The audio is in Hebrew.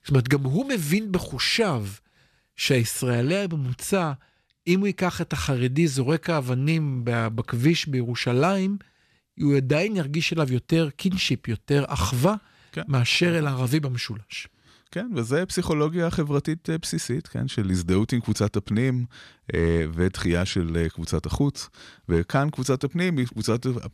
אומרת, גם הוא מבין בחושיו שהישראלי הממוצע, אם הוא ייקח את החרדי זורק האבנים בכביש בירושלים, הוא עדיין ירגיש אליו יותר קינשיפ, יותר אחווה, מאשר אל הערבי במשולש. כן, וזה פסיכולוגיה חברתית בסיסית, כן, של הזדהות עם קבוצת הפנים ותחייה של קבוצת החוץ. וכאן קבוצת הפנים היא קבוצת